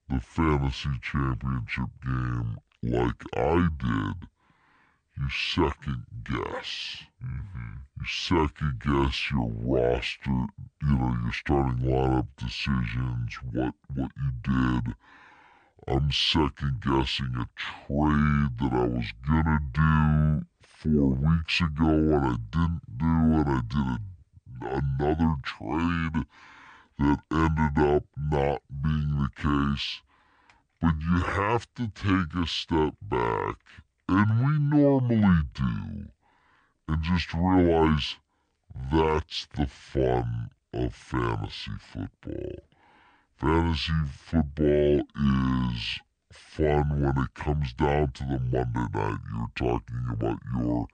the fantasy championship game like I did, you second guess. Mm-hmm. You second guess your roster. You know your starting lineup decisions. What what you did. I'm second guessing a trade that I was gonna do four weeks ago and I didn't do, and I did a another trade that ended up not being the case. But you have to take a step back, and we normally do, and just realize that's the fun of fantasy football. Fantasy football is fun when it comes down to the Monday night. You're talking about your